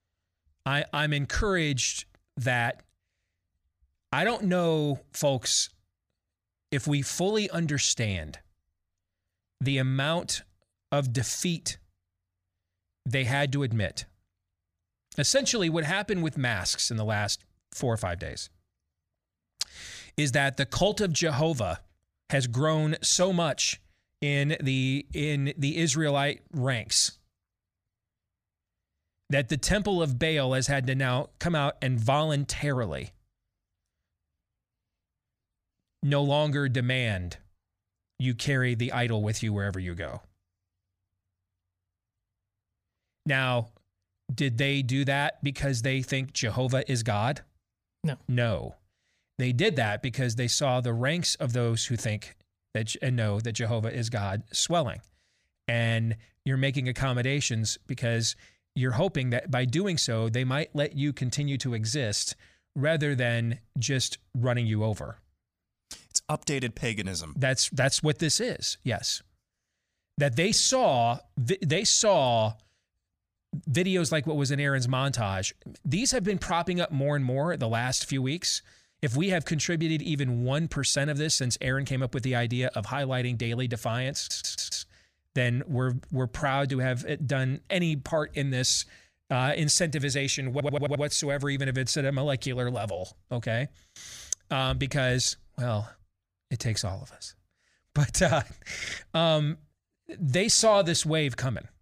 I, I'm encouraged that I don't know, folks, if we fully understand the amount of defeat they had to admit. Essentially, what happened with masks in the last four or five days is that the cult of Jehovah has grown so much in the, in the Israelite ranks. That the temple of Baal has had to now come out and voluntarily no longer demand you carry the idol with you wherever you go. Now, did they do that because they think Jehovah is God? No. No. They did that because they saw the ranks of those who think that, and know that Jehovah is God swelling. And you're making accommodations because you're hoping that by doing so they might let you continue to exist rather than just running you over it's updated paganism that's that's what this is yes that they saw they saw videos like what was in Aaron's montage these have been propping up more and more the last few weeks if we have contributed even 1% of this since Aaron came up with the idea of highlighting daily defiance then we're we're proud to have done any part in this uh, incentivization whatsoever, even if it's at a molecular level, okay? Um, because, well, it takes all of us. But uh, um, they saw this wave coming.